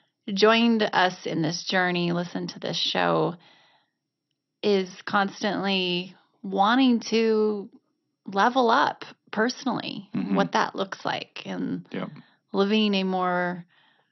joined us in this journey, listened to this show, is constantly wanting to level up personally Mm -hmm. what that looks like and living a more